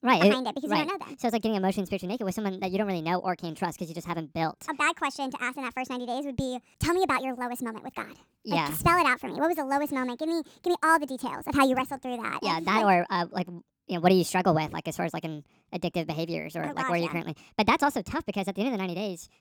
right. behind it, it because right. you don't know them. So it's like getting emotionally and spiritually naked with someone that you don't really know or can trust because you just haven't built. A bad question to ask in that first 90 days would be tell me about your lowest moment with God. Yeah. Like, spell it out for me. What was the lowest moment? Give me, give me all the details of how you wrestled through that. Yeah, and, that like, or uh like you know, what do you struggle with like as far as like an addictive behaviors or oh, like where gosh, are yeah. you currently? But that's also tough because at the end of the ninety days,